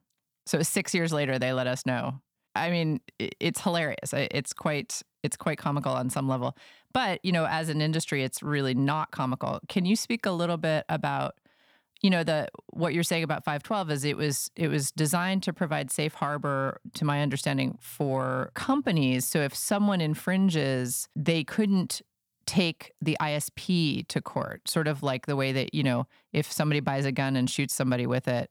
So six years later, they let us know. I mean, it's hilarious. It's quite. It's quite comical on some level. But, you know, as an industry it's really not comical. Can you speak a little bit about you know the what you're saying about 512 is it was it was designed to provide safe harbor to my understanding for companies. So if someone infringes, they couldn't take the ISP to court. Sort of like the way that, you know, if somebody buys a gun and shoots somebody with it,